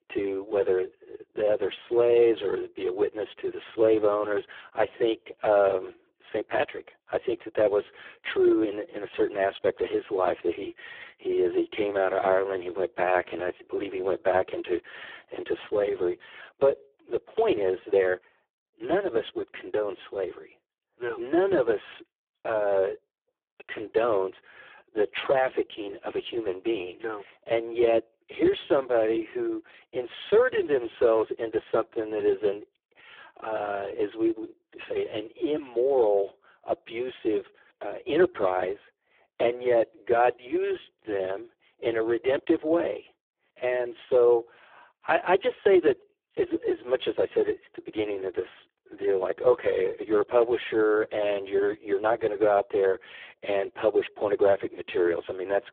to whether the other slaves or as be a witness to the slave owners, I think um, Saint Patrick. I think that that was true in in a certain aspect of his life. That he as he, he came out of Ireland, he went back, and I th- believe he went back into into slavery. But the point is, there none of us would condone slavery. No, none of us uh, condones the trafficking of a human being. No, and yet. Here's somebody who inserted themselves into something that is an, uh, as we would say, an immoral, abusive uh, enterprise, and yet God used them in a redemptive way. And so I, I just say that, as, as much as I said at the beginning of this. They're like, okay, you're a publisher and you're you're not gonna go out there and publish pornographic materials. I mean that's